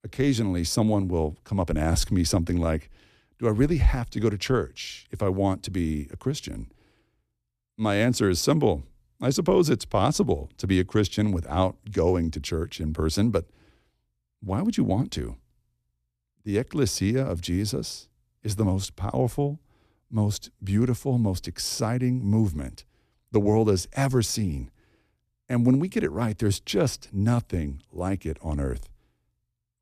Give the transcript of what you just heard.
Occasionally, someone will come up and ask me something like, Do I really have to go to church if I want to be a Christian? My answer is simple. I suppose it's possible to be a Christian without going to church in person, but why would you want to? The Ecclesia of Jesus is the most powerful, most beautiful, most exciting movement the world has ever seen. And when we get it right, there's just nothing like it on earth.